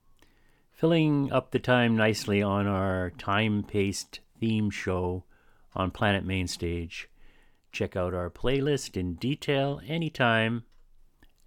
filling up the time nicely on our time-paced theme show, on Planet Mainstage. Check out our playlist in detail anytime